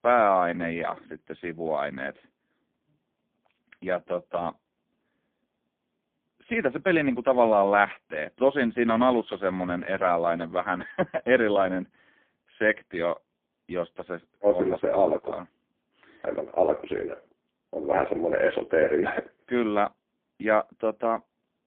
pääaine ja sitten sivuaineet. Ja tota, siitä se peli niin kuin tavallaan lähtee. Tosin siinä on alussa semmoinen eräänlainen, vähän erilainen sektio, josta se se alku. Aivan alku siinä. On vähän semmonen esoteerinen. Kyllä. Ja tota,